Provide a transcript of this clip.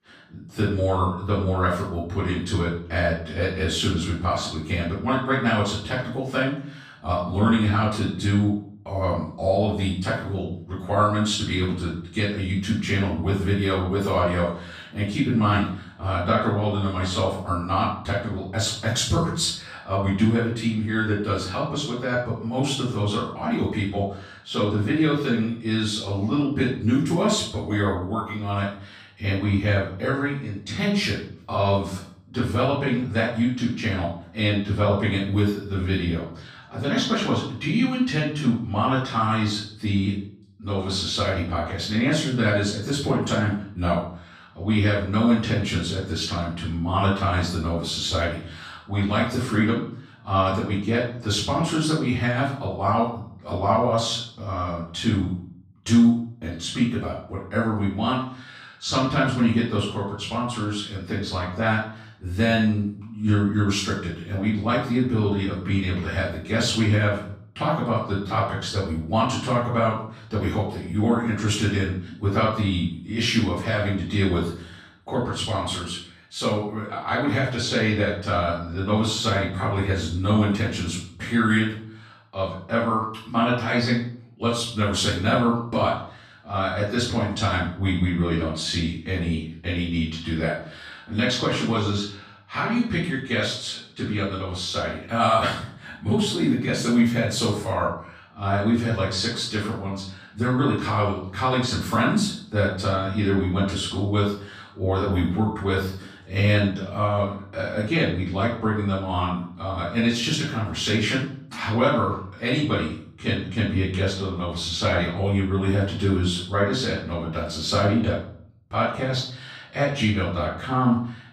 the more the more effort we'll put into it at as soon as we possibly can. But right now, it's a technical thing, uh, learning how to do. Um, all of the technical requirements to be able to get a YouTube channel with video with audio, and keep in mind, uh, Dr. Weldon and myself are not technical es- experts. Uh, we do have a team here that does help us with that, but most of those are audio people. So the video thing is a little bit new to us, but we are working on it, and we have every intention of. Developing that YouTube channel and developing it with the video. Uh, the next question was: Do you intend to monetize the Nova Society podcast? And the answer to that is: At this point in time, no. We have no intentions at this time to monetize the Nova Society. We like the freedom uh, that we get. The sponsors that we have allow allow us uh, to do. And speak about whatever we want. Sometimes, when you get those corporate sponsors and things like that, then you're, you're restricted. And we'd like the ability of being able to have the guests we have talk about the topics that we want to talk about, that we hope that you're interested in, without the issue of having to deal with corporate sponsors. So, I would have to say that uh, the Nova Society probably has no intentions, period, of ever monetizing. Let's never say never, but uh, at this point in time, we, we really don't see any any need to do that. The Next question was: Is how do you pick your guests to be on the Nova Society? Uh, mostly the guests that we've had so far, and uh, we've had like six different ones. They're really coll- colleagues and friends that uh, either we went to school with, or that we worked with. And uh, again, we like bringing them on, uh, and it's just a conversation. However, anybody. Can can be a guest of the Nova Society. All you really have to do is write us at nova.society.podcast at gmail.com